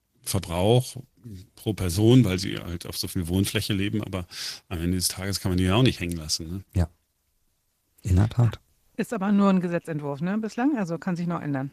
Verbrauch pro Person, weil sie halt auf so viel Wohnfläche leben. Aber am Ende des Tages kann man die ja auch nicht hängen lassen. Ne? Ja. In der Tat. Ist aber nur ein Gesetzentwurf ne? bislang, also kann sich noch ändern.